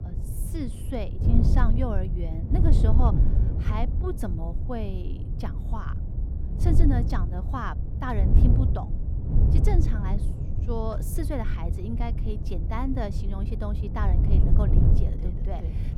呃四岁，已经上幼儿园，那个时候还不怎么会讲话，甚至呢讲的话大人听不懂。其实正常来说。说四岁的孩子应该可以简单的形容一些东西，大人可以能够理解的，对,对,对,对,对不对